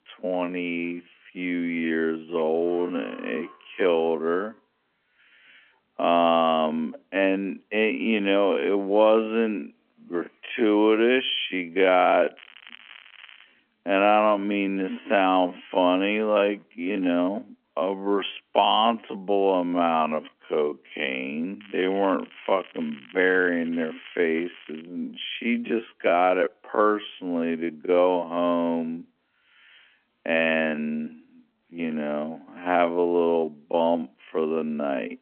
twenty few years old, and it killed her. Um, and it, you know, it wasn't gratuitous. She got, and I don't mean to sound funny, like you know, a responsible amount of cocaine. They weren't fucking burying their faces, and she just got it personally to go home and you know have a little bump for the